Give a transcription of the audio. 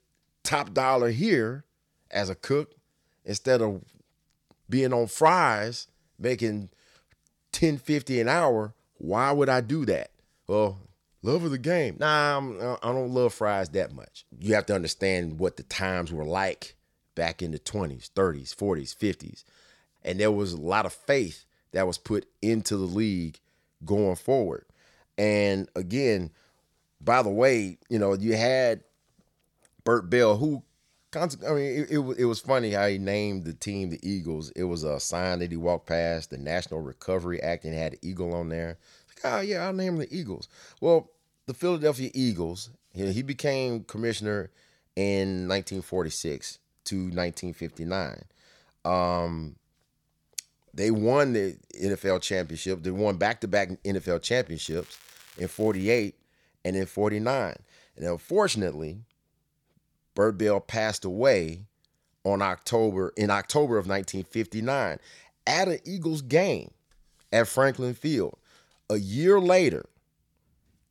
top dollar here as a cook instead of being on fries, making 10 50 an hour, why would I do that? Well, love of the game. Nah, I'm, I don't love fries that much. You have to understand what the times were like back in the 20s, 30s, 40s, 50s. And there was a lot of faith that was put into the league going forward. And again, by the way, you know, you had Burt Bell, who i mean it, it, it was funny how he named the team the eagles it was a sign that he walked past the national recovery act and it had an eagle on there it's like, oh yeah i'll name them the eagles well the philadelphia eagles he became commissioner in 1946 to 1959 um, they won the nfl championship they won back-to-back nfl championships in 48 and in 49 and unfortunately bird bell passed away on october, in october of 1959 at an eagles game at franklin field a year later